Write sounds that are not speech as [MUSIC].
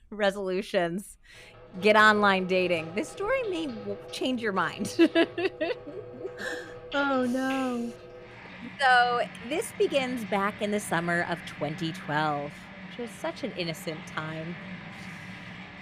resolutions, get online dating. This story may change your mind. [LAUGHS] oh, no. So, this begins back in the summer of 2012, which was such an innocent time.